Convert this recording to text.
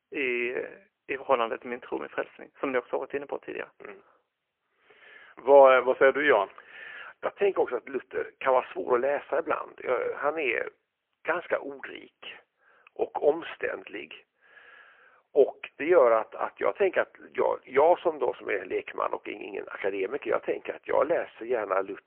i, i förhållandet min tro och min frälsning. Som ni också har varit inne på tidigare. Mm. Vad, vad säger du Jan? Jag tänker också att Luther kan vara svår att läsa ibland. Han är ganska ordrik och omständlig. Och det gör att, att jag tänker att jag, jag som då som är lekman och ingen akademiker, jag tänker att jag läser gärna